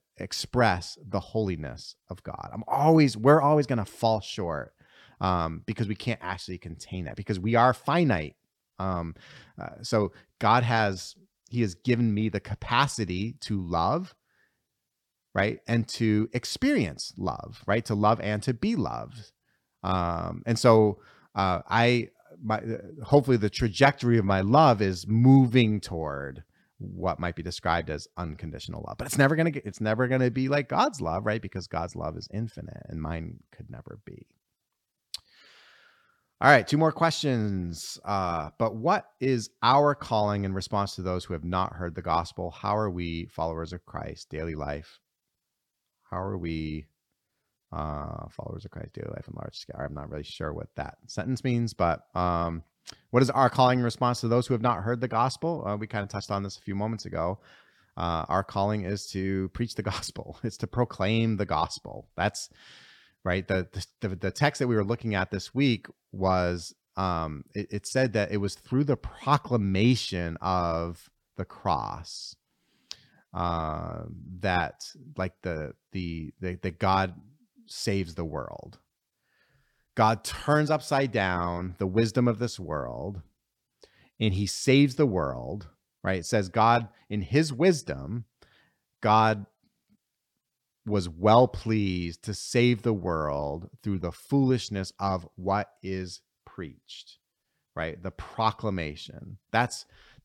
express the holiness of God. I'm always we're always gonna fall short um, because we can't actually contain that because we are finite. Um, uh, so God has He has given me the capacity to love. Right and to experience love, right to love and to be loved, um, and so uh, I, my, uh, hopefully, the trajectory of my love is moving toward what might be described as unconditional love. But it's never gonna get, it's never gonna be like God's love, right? Because God's love is infinite and mine could never be. All right, two more questions. Uh, but what is our calling in response to those who have not heard the gospel? How are we followers of Christ daily life? how are we uh, followers of christ do life in large scale i'm not really sure what that sentence means but um, what is our calling and response to those who have not heard the gospel uh, we kind of touched on this a few moments ago uh, our calling is to preach the gospel it's to proclaim the gospel that's right the, the, the text that we were looking at this week was um, it, it said that it was through the proclamation of the cross uh that like the the the that god saves the world god turns upside down the wisdom of this world and he saves the world right it says god in his wisdom god was well pleased to save the world through the foolishness of what is preached right the proclamation that's